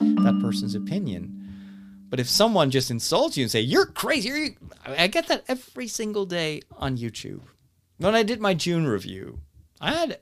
that person's opinion but if someone just insults you and say you're crazy you? i get that every single day on youtube when i did my june review i had